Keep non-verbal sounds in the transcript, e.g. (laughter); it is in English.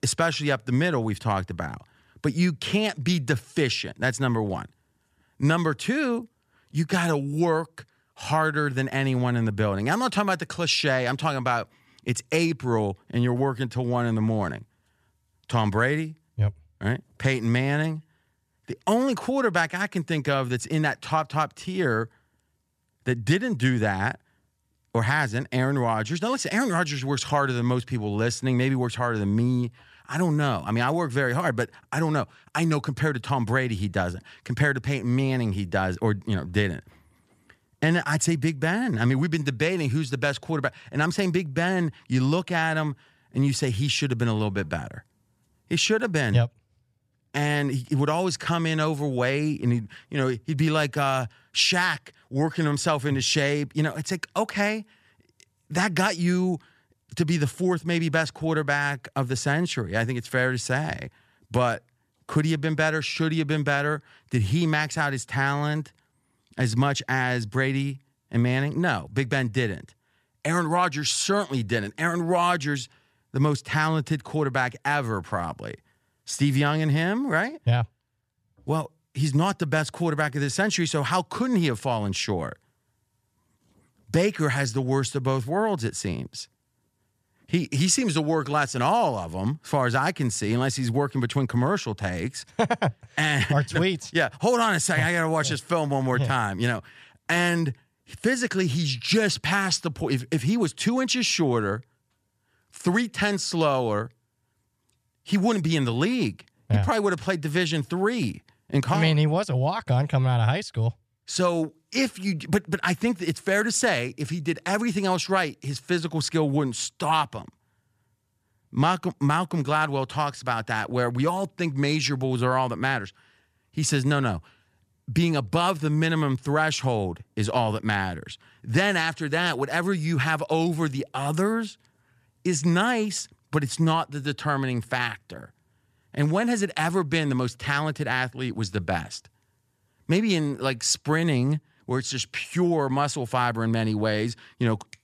especially up the middle, we've talked about. But you can't be deficient. That's number one. Number two, you gotta work harder than anyone in the building. I'm not talking about the cliche. I'm talking about it's April and you're working till one in the morning. Tom Brady. Yep. Right? Peyton Manning. The only quarterback I can think of that's in that top top tier that didn't do that or hasn't, Aaron Rodgers. Now listen, Aaron Rodgers works harder than most people listening. Maybe works harder than me. I don't know. I mean, I work very hard, but I don't know. I know compared to Tom Brady, he doesn't. Compared to Peyton Manning, he does or you know didn't. And I'd say Big Ben. I mean, we've been debating who's the best quarterback, and I'm saying Big Ben. You look at him and you say he should have been a little bit better. He should have been. Yep. And he would always come in overweight and, he'd, you know, he'd be like uh, Shaq working himself into shape. You know, it's like, OK, that got you to be the fourth, maybe best quarterback of the century. I think it's fair to say. But could he have been better? Should he have been better? Did he max out his talent as much as Brady and Manning? No, Big Ben didn't. Aaron Rodgers certainly didn't. Aaron Rodgers, the most talented quarterback ever, probably. Steve Young and him, right? Yeah. Well, he's not the best quarterback of the century, so how couldn't he have fallen short? Baker has the worst of both worlds. It seems he he seems to work less than all of them, as far as I can see, unless he's working between commercial takes. (laughs) and, Our you know, tweets. Yeah. Hold on a second. I got to watch (laughs) this film one more time. You know. And physically, he's just past the point. If, if he was two inches shorter, three tenths slower. He wouldn't be in the league. He yeah. probably would have played Division Three. I mean, he was a walk-on coming out of high school. So if you, but but I think that it's fair to say if he did everything else right, his physical skill wouldn't stop him. Malcolm, Malcolm Gladwell talks about that where we all think measurables are all that matters. He says, no, no, being above the minimum threshold is all that matters. Then after that, whatever you have over the others is nice. But it's not the determining factor. And when has it ever been the most talented athlete was the best? Maybe in like sprinting, where it's just pure muscle fiber in many ways, you know,